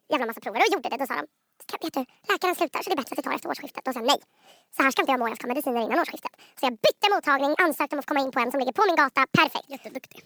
jävla massa prover. Och gjorde det. Då sa de... Vet du? Läkaren slutar. Så det är bättre att vi tar efter årsskiftet. Då sa jag nej. Så här ska inte jag må, jag ska ha mediciner innan årsskiftet. Så jag bytte mottagning, ansökte om att komma in på en som ligger på min gata. Perfekt! Jätteduktig.